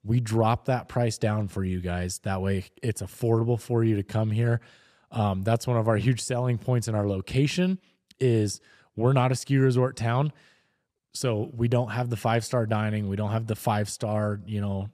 we drop that price down for you guys that way it's affordable for you to come here um, that's one of our huge selling points in our location is we're not a ski resort town so we don't have the five star dining we don't have the five star you know